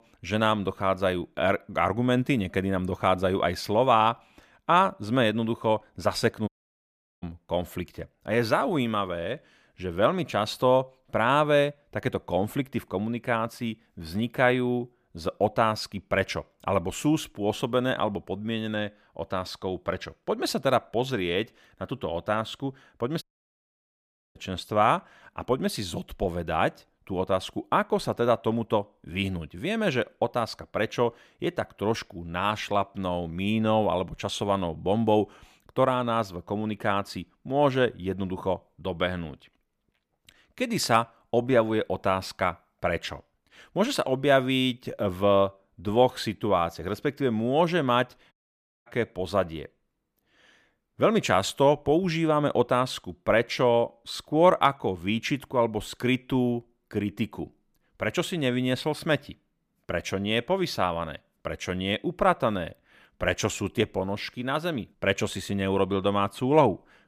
že nám dochádzajú argumenty, niekedy nám dochádzajú aj slová, a sme jednoducho zaseknutí nejakom konflikte. A je zaujímavé, že veľmi často práve takéto konflikty v komunikácii vznikajú z otázky prečo. Alebo sú spôsobené alebo podmienené otázkou prečo. Poďme sa teda pozrieť na túto otázku, poďme nebezpečenstvá a poďme si zodpovedať tú otázku, ako sa teda tomuto vyhnúť. Vieme, že otázka prečo je tak trošku nášlapnou mínou alebo časovanou bombou, ktorá nás v komunikácii môže jednoducho dobehnúť. Kedy sa objavuje otázka prečo? Môže sa objaviť v dvoch situáciách, respektíve môže mať dvojaké pozadie. Veľmi často používame otázku prečo skôr ako výčitku alebo skrytú, kritiku. Prečo si nevyniesol smeti? Prečo nie je povysávané? Prečo nie je upratané? Prečo sú tie ponožky na zemi? Prečo si si neurobil domácu úlohu?